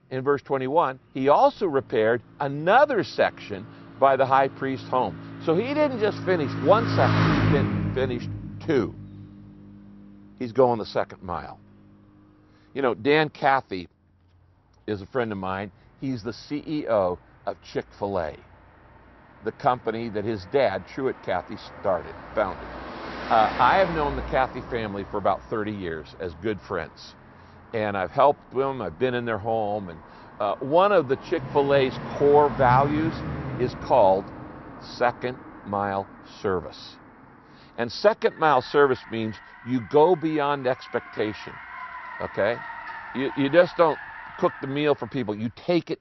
in verse 21, he also repaired another section by the high priest's home. So he didn't just finish one section, he fin- finished two. He's going the second mile. You know, Dan Cathy is a friend of mine. He's the CEO of Chick-fil-A the company that his dad, Truett Cathy, started, founded. Uh, I have known the Cathy family for about 30 years as good friends. And I've helped them, I've been in their home. And uh, one of the Chick-fil-A's core values is called second mile service. And second mile service means you go beyond expectation. Okay? You, You just don't cook the meal for people. You take it